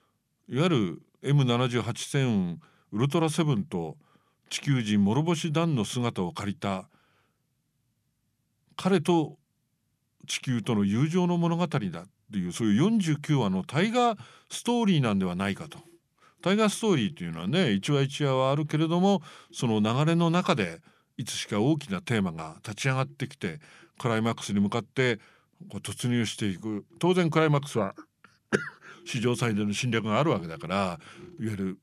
いわゆる M78 戦ウルトラセブンと地球人諸星団の姿を借りた彼と地球との友情の物語だっていうそういう49話のタイガーストーリーなんではないかとタイガーストーリーというのはね一話一話はあるけれどもその流れの中でいつしか大きなテーマが立ち上がってきてクライマックスに向かって突入していく当然クライマックスは 史上最大の侵略があるわけだからいわゆる